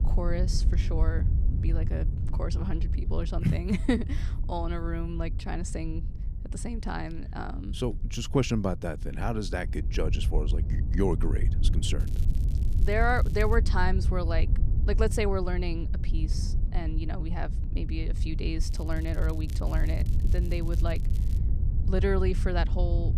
chorus for sure be like a chorus of 100 people or something all in a room like trying to sing at the same time um so just question about that then how does that get judged as far as like your grade is concerned there are there were times where like like let's say we're learning a piece and you know we have maybe a few days to learn it or a week to learn it then they would like literally for that whole